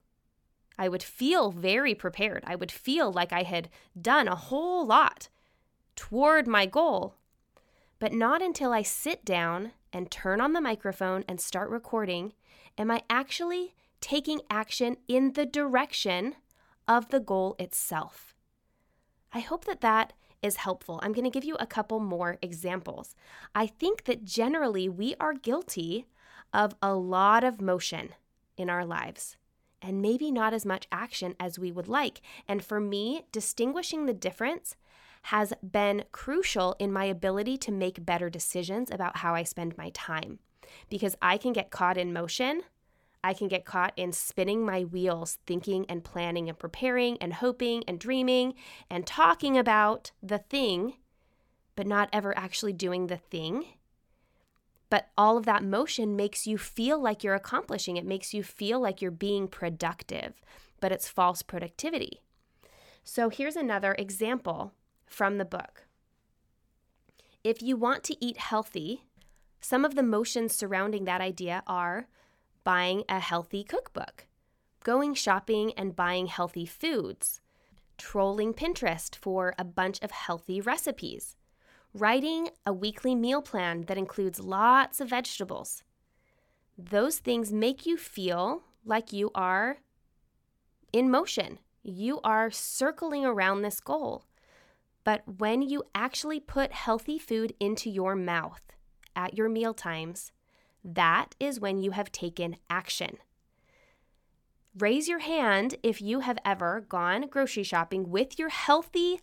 I would feel very prepared. I would feel like I had done a whole lot toward my goal. But not until I sit down and turn on the microphone and start recording, am I actually taking action in the direction of the goal itself. I hope that that is helpful. I'm gonna give you a couple more examples. I think that generally we are guilty of a lot of motion in our lives. And maybe not as much action as we would like. And for me, distinguishing the difference has been crucial in my ability to make better decisions about how I spend my time. Because I can get caught in motion, I can get caught in spinning my wheels, thinking and planning and preparing and hoping and dreaming and talking about the thing, but not ever actually doing the thing. But all of that motion makes you feel like you're accomplishing. It makes you feel like you're being productive, but it's false productivity. So here's another example from the book. If you want to eat healthy, some of the motions surrounding that idea are buying a healthy cookbook, going shopping and buying healthy foods, trolling Pinterest for a bunch of healthy recipes writing a weekly meal plan that includes lots of vegetables those things make you feel like you are in motion you are circling around this goal but when you actually put healthy food into your mouth at your meal times that is when you have taken action raise your hand if you have ever gone grocery shopping with your healthy